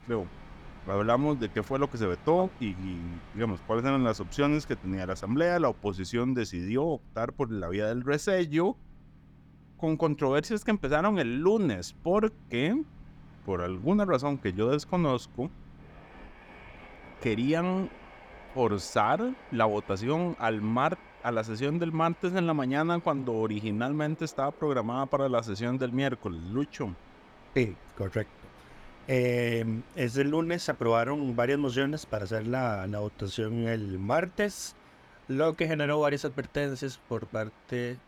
creo. Hablamos de qué fue lo que se vetó y, y, digamos, cuáles eran las opciones que tenía la Asamblea. La oposición decidió optar por la vía del resello con controversias que empezaron el lunes porque, por alguna razón que yo desconozco, querían forzar la votación al martes a la sesión del martes en la mañana, cuando originalmente estaba programada para la sesión del miércoles. Lucho, sí, correcto. Eh, es el lunes, se aprobaron varias mociones para hacer la, la votación el martes, lo que generó varias advertencias por parte